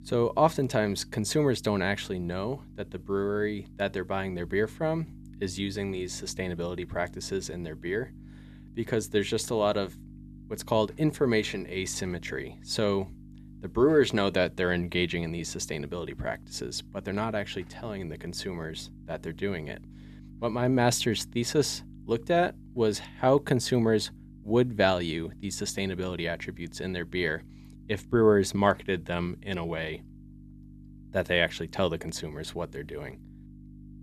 So oftentimes consumers don't actually know that the brewery that they're buying their beer from is using these sustainability practices in their beer because there's just a lot of what's called information asymmetry. So the brewers know that they're engaging in these sustainability practices, but they're not actually telling the consumers that they're doing it. What my master's thesis looked at was how consumers would value these sustainability attributes in their beer if brewers marketed them in a way that they actually tell the consumers what they're doing.